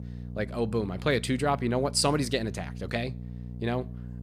Like oh, boom! I play a two drop. You know what? Somebody's getting attacked. Okay, you know